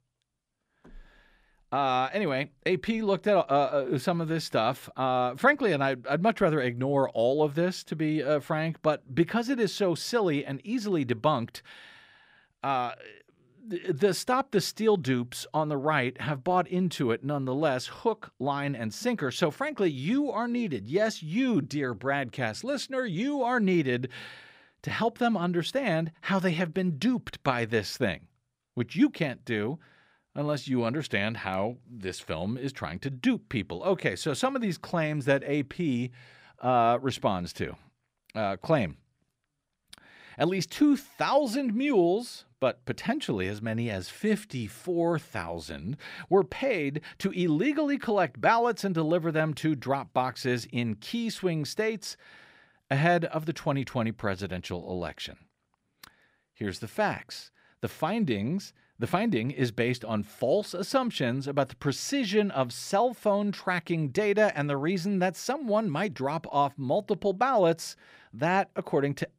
Uh, anyway ap looked at uh, some of this stuff uh, frankly and I'd, I'd much rather ignore all of this to be uh, frank but because it is so silly and easily debunked uh, the, the stop the steel dupes on the right have bought into it nonetheless hook line and sinker so frankly you are needed yes you dear broadcast listener you are needed to help them understand how they have been duped by this thing which you can't do Unless you understand how this film is trying to dupe people. Okay, so some of these claims that AP uh, responds to uh, claim at least 2,000 mules, but potentially as many as 54,000, were paid to illegally collect ballots and deliver them to drop boxes in key swing states ahead of the 2020 presidential election. Here's the facts the findings. The finding is based on false assumptions about the precision of cell phone tracking data and the reason that someone might drop off multiple ballots. That, according to